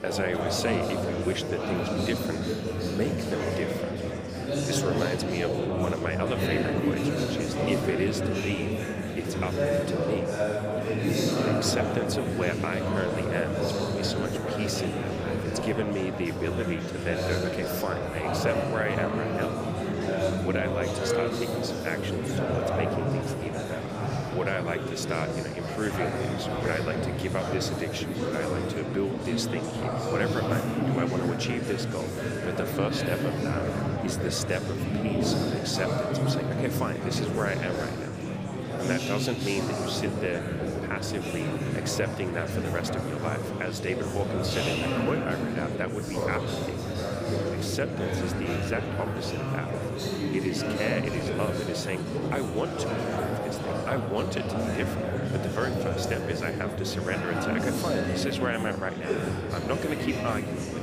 As I always say, if you wish that things were different, make them different. This reminds me of one of my other favorite quotes, which is, If it is to be, it's up to me. Acceptance of where I currently am has brought me so much peace in my life. It's given me the ability to then go, okay, fine, I accept where I am right now. Would I like to start taking some actions towards making things even better? Would I like to start, you know, improving this? Or would I like to give up this addiction? Or would I like to build this thing here? Whatever it might be, do I want to achieve this goal? But the first step of that is the step of peace, of acceptance, of saying, okay, fine, this is where I am right now. And that doesn't mean that you sit there. Passively accepting that for the rest of your life. As David Hawkins said in that quote I read out, that would be apathy. Acceptance is the exact opposite of apathy. It is care. It is love. It is saying, I want to improve this thing. I want it to be different. But the very first step is I have to surrender and say, okay, fine. This is where I'm at right now. I'm, I'm not going to keep arguing